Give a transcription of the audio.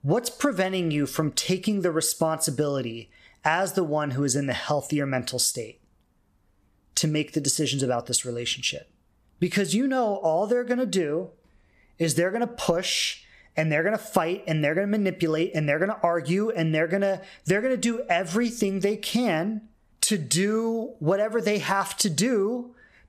what's preventing you from taking the responsibility as the one who is in the healthier mental state to make the decisions about this relationship because you know all they're going to do is they're going to push and they're going to fight and they're going to manipulate and they're going to argue and they're going to they're going to do everything they can to do whatever they have to do